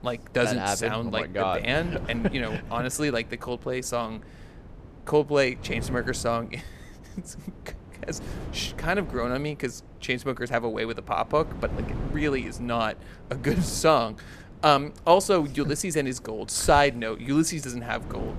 like doesn't sound like oh God. the band? and you know, honestly, like the Coldplay song, Coldplay Chainsmokers song. it's kind of grown on me cuz Chainsmokers have a way with a pop hook but like it really is not a good song. Um also Ulysses and his gold side note Ulysses doesn't have gold